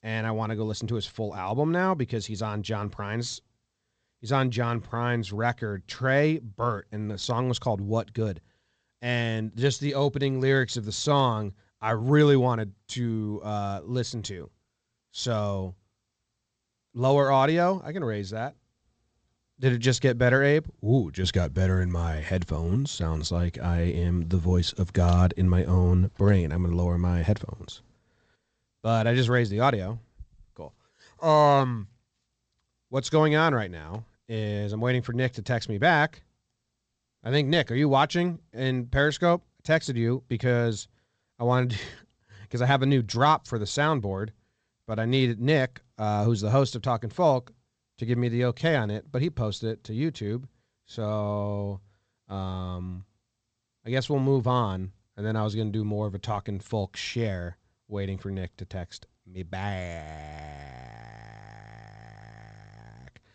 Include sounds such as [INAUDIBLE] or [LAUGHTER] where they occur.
and I want to go listen to his full album now because he's on John Prine's. He's on John Prine's record. Trey Burt and the song was called "What Good," and just the opening lyrics of the song I really wanted to uh, listen to. So lower audio. I can raise that did it just get better abe ooh just got better in my headphones sounds like i am the voice of god in my own brain i'm gonna lower my headphones but i just raised the audio cool um what's going on right now is i'm waiting for nick to text me back i think nick are you watching in periscope I texted you because i wanted because [LAUGHS] i have a new drop for the soundboard but i needed nick uh, who's the host of talking folk to give me the okay on it, but he posted it to YouTube. So um, I guess we'll move on. And then I was going to do more of a talking folk share, waiting for Nick to text me back.